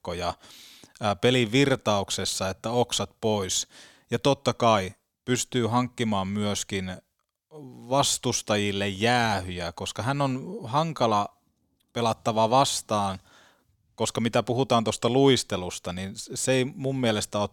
pelin virtauksessa, että oksat pois. Ja totta kai pystyy hankkimaan myöskin vastustajille jäähyjä, koska hän on hankala pelattava vastaan, koska mitä puhutaan tuosta luistelusta, niin se ei mun mielestä ole